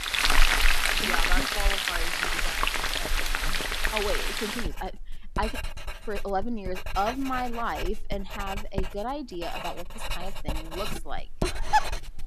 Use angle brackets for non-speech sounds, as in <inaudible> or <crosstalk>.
yeah that <laughs> qualifies you to diagnose everyone oh wait it continues i i can for 11 years of my life and have a good idea about what this kind of thing looks like